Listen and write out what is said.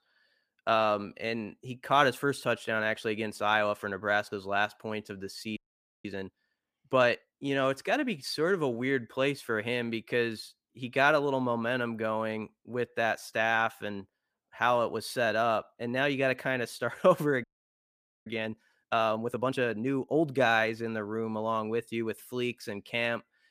um, and he caught his first touchdown actually against Iowa for Nebraska's last points of the season. But you know, it's got to be sort of a weird place for him because he got a little momentum going with that staff and. How it was set up. And now you got to kind of start over again um, with a bunch of new old guys in the room along with you, with Fleeks and Camp.